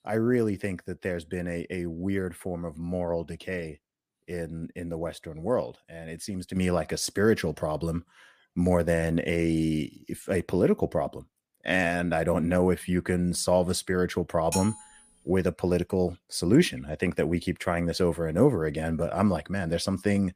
i really think that there's been a, a weird form of moral decay in in the western world and it seems to me like a spiritual problem more than a, a political problem and I don't know if you can solve a spiritual problem with a political solution. I think that we keep trying this over and over again. But I'm like, man, there's something,